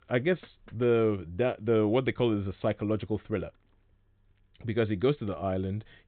I guess the that the what they call it is a psychological thriller. Because he goes to the island,